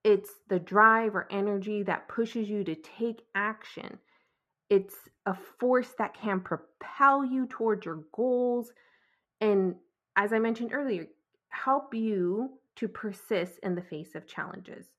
it's the drive or energy that pushes you to take action it's a force that can propel you towards your goals and as i mentioned earlier help you to persist in the face of challenges